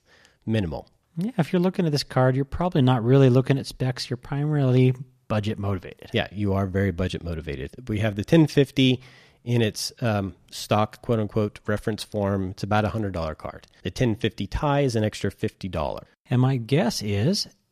minimal. Yeah, if you're looking at this card, you're probably not really looking at specs. You're primarily budget motivated. Yeah, you are very budget motivated. We have the 1050 in its um, stock, quote unquote, reference form. It's about a hundred dollar card. The 1050 Ti is an extra fifty dollar. And my guess is